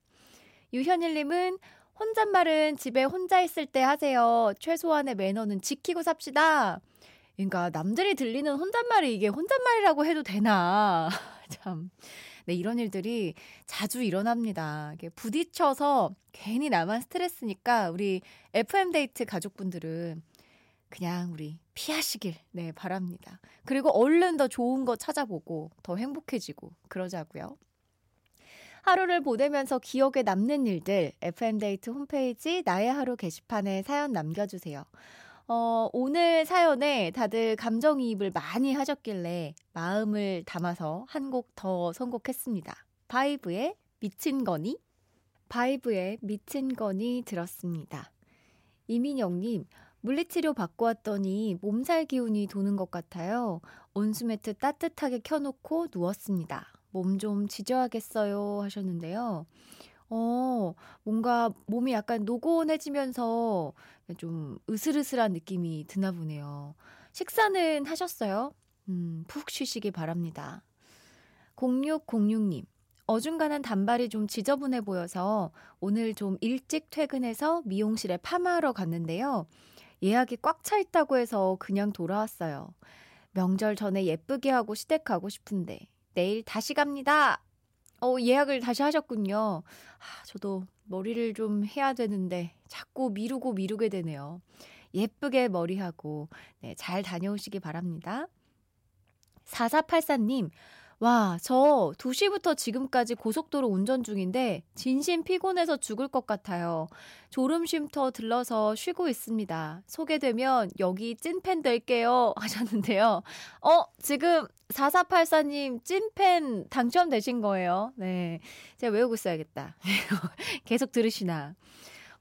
유현일님은, 혼잣말은 집에 혼자 있을 때 하세요. 최소한의 매너는 지키고 삽시다. 그러니까, 남들이 들리는 혼잣말이 이게 혼잣말이라고 해도 되나. 참. 네, 이런 일들이 자주 일어납니다. 이게 부딪혀서 괜히 나만 스트레스니까, 우리 FM데이트 가족분들은 그냥 우리 피하시길 네 바랍니다. 그리고 얼른 더 좋은 거 찾아보고 더 행복해지고 그러자고요 하루를 보내면서 기억에 남는 일들, FM데이트 홈페이지 나의 하루 게시판에 사연 남겨주세요. 어, 오늘 사연에 다들 감정이입을 많이 하셨길래 마음을 담아서 한곡더 선곡했습니다. 바이브의 미친 거니, 바이브의 미친 거니 들었습니다. 이민영님 물리치료 받고 왔더니 몸살 기운이 도는 것 같아요. 온수 매트 따뜻하게 켜놓고 누웠습니다. 몸좀 지저하겠어요 하셨는데요. 어, 뭔가 몸이 약간 노곤해지면서 좀 으슬으슬한 느낌이 드나보네요. 식사는 하셨어요? 음, 푹 쉬시기 바랍니다. 0606님, 어중간한 단발이 좀 지저분해 보여서 오늘 좀 일찍 퇴근해서 미용실에 파마하러 갔는데요. 예약이 꽉차 있다고 해서 그냥 돌아왔어요. 명절 전에 예쁘게 하고 시댁하고 싶은데, 내일 다시 갑니다! 어, 예약을 다시 하셨군요. 아, 저도 머리를 좀 해야 되는데, 자꾸 미루고 미루게 되네요. 예쁘게 머리하고, 네, 잘 다녀오시기 바랍니다. 4484님, 와, 저 2시부터 지금까지 고속도로 운전 중인데, 진심 피곤해서 죽을 것 같아요. 졸음쉼터 들러서 쉬고 있습니다. 소개되면 여기 찐팬 될게요. 하셨는데요. 어, 지금, 4484님, 찐팬 당첨되신 거예요. 네. 제가 외우고 있어야겠다. 계속 들으시나.